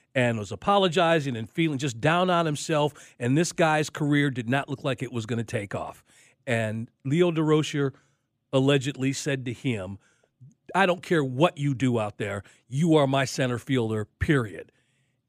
and was apologizing and feeling just down on himself and this guy's career did not look like it was going to take off and leo derocher allegedly said to him I don't care what you do out there. You are my center fielder, period.